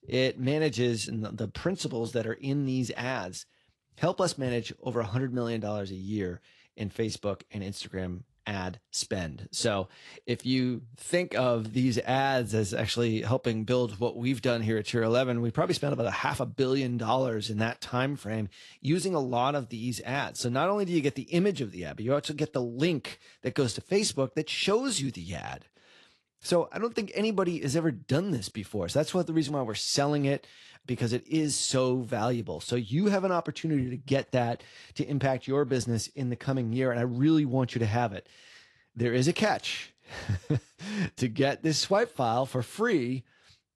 it manages the principles that are in these ads, help us manage over $100 million a year in Facebook and Instagram ad spend so if you think of these ads as actually helping build what we've done here at tier 11 we probably spent about a half a billion dollars in that time frame using a lot of these ads so not only do you get the image of the ad but you also get the link that goes to facebook that shows you the ad so, I don't think anybody has ever done this before. So, that's what the reason why we're selling it because it is so valuable. So, you have an opportunity to get that to impact your business in the coming year. And I really want you to have it. There is a catch to get this swipe file for free.